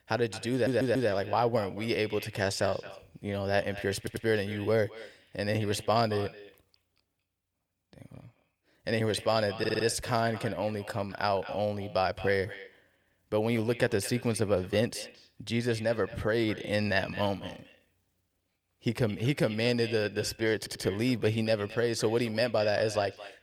how did you do that? Like, why weren't we able to cast out, you know, that impure spirit and you were? And then he responded, and then he responded, this kind can only come out only by prayer. But when you look at the sequence of events, Jesus never prayed in that moment. He, com- he commanded the, the spirit to leave, but he never prayed. So, what he meant by that is like